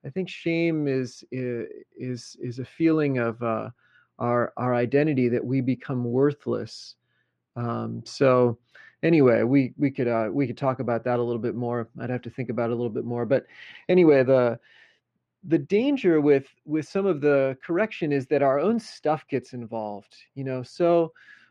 i think shame is is is a feeling of uh, our our identity that we become worthless um so Anyway, we, we could uh, we could talk about that a little bit more. I'd have to think about it a little bit more. But anyway, the the danger with with some of the correction is that our own stuff gets involved. you know, So